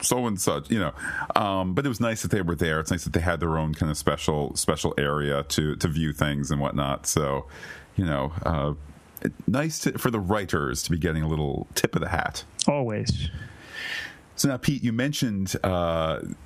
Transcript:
so and such, you know. Um, but it was nice that they were there. It's nice that they had their own kind of special special area to to view things and whatnot. So you know uh, nice to, for the writers to be getting a little tip of the hat always so now pete you mentioned uh,